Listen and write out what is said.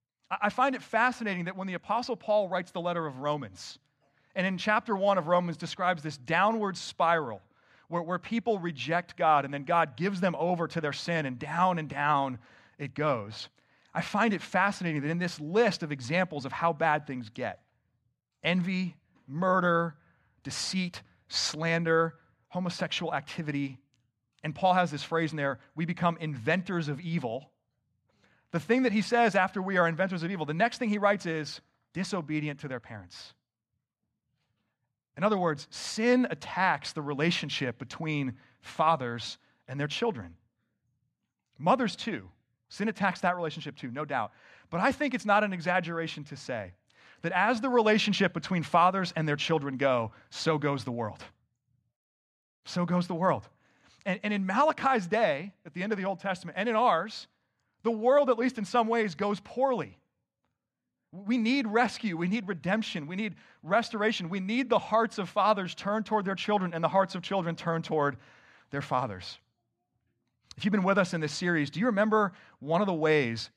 I find it fascinating that when the Apostle Paul writes the letter of Romans, and in chapter one of Romans describes this downward spiral where, where people reject God and then God gives them over to their sin, and down and down it goes. I find it fascinating that in this list of examples of how bad things get envy, murder, deceit, slander, homosexual activity, and Paul has this phrase in there, we become inventors of evil. The thing that he says after we are inventors of evil, the next thing he writes is disobedient to their parents. In other words, sin attacks the relationship between fathers and their children, mothers too sin attacks that relationship too no doubt but i think it's not an exaggeration to say that as the relationship between fathers and their children go so goes the world so goes the world and, and in malachi's day at the end of the old testament and in ours the world at least in some ways goes poorly we need rescue we need redemption we need restoration we need the hearts of fathers turned toward their children and the hearts of children turned toward their fathers if you've been with us in this series, do you remember one of the ways